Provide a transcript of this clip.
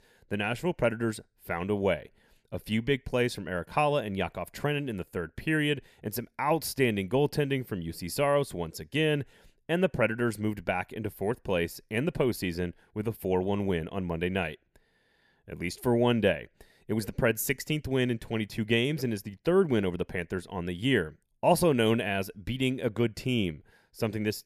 the Nashville Predators found a way. A few big plays from Eric Halla and Yakov Trenin in the third period, and some outstanding goaltending from UC Saros once again, and the Predators moved back into fourth place and the postseason with a 4-1 win on Monday night. At least for one day. It was the Preds' 16th win in 22 games and is the third win over the Panthers on the year. Also known as beating a good team, something this